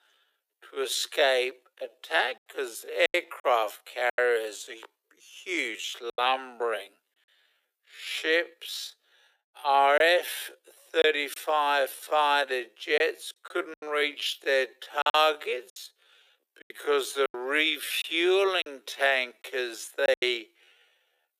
to escape attack because aircraft carriers are huge lumbering ships. Our F 35 fighter jets couldn't reach their targets because the refueling tankers they